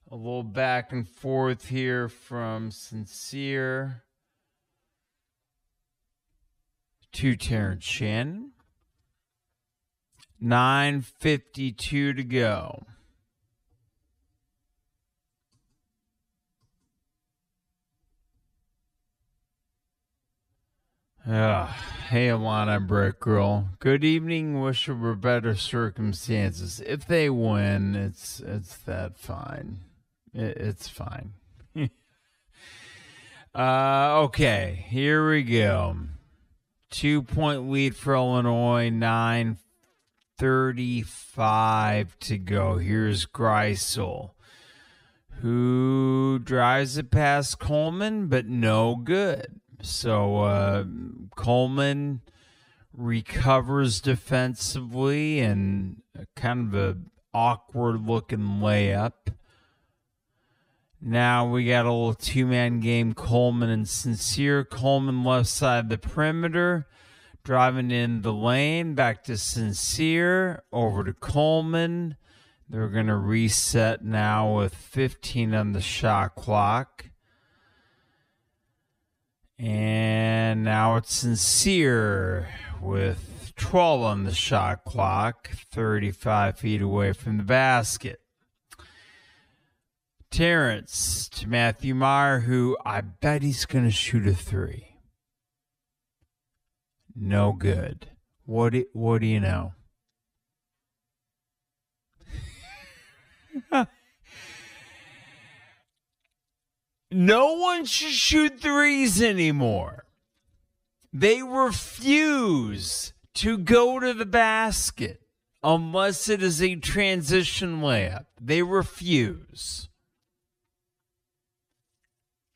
a little back and forth here from sincere to Terrence Shannon. 952 to go oh hey alana Brick Girl. good evening wish it were better circumstances if they win it's it's that fine it's fine uh Okay, here we go. Two point lead for Illinois, 9.35 to go. Here's Greisel, who drives it past Coleman, but no good. So uh Coleman recovers defensively and kind of an awkward looking layup. Now we got a little two man game Coleman and Sincere. Coleman left side of the perimeter, driving in the lane, back to Sincere, over to Coleman. They're going to reset now with 15 on the shot clock. And now it's Sincere with 12 on the shot clock, 35 feet away from the basket. Terrence to Matthew Meyer, who I bet he's going to shoot a three. No good. What? do, what do you know? no one should shoot threes anymore. They refuse to go to the basket unless it is a transition layup. They refuse.